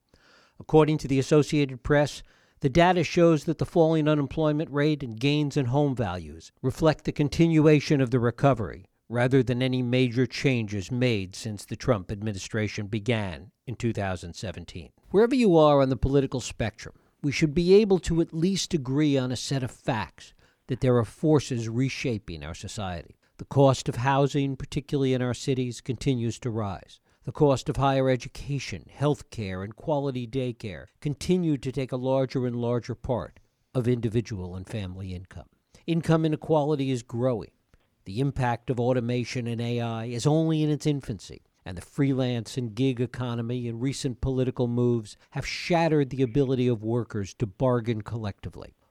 According to the Associated Press, the data shows that the falling unemployment rate and gains in home values reflect the continuation of the recovery rather than any major changes made since the Trump administration began in 2017. Wherever you are on the political spectrum, we should be able to at least agree on a set of facts that there are forces reshaping our society. The cost of housing, particularly in our cities, continues to rise. The cost of higher education, health care, and quality daycare continue to take a larger and larger part of individual and family income. Income inequality is growing. The impact of automation and AI is only in its infancy and the freelance and gig economy and recent political moves have shattered the ability of workers to bargain collectively